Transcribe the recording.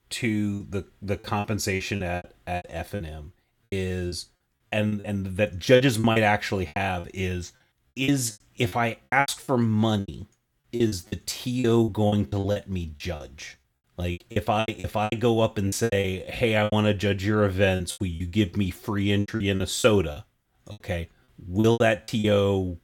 to the the compensation at at fnm is and and that judges might actually have is is if i ask for money is the to going to let me judge like if i if i go up and say hey i want to judge your events will you give me free entry in a soda okay will that to